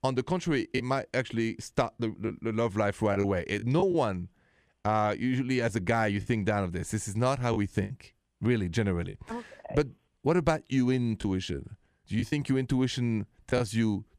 on the contrary it might actually start the, the, the love life right away it, no one uh, usually as a guy you think down of this this is not how we think Really, generally. Okay. But what about your in intuition? Do you think your intuition tells you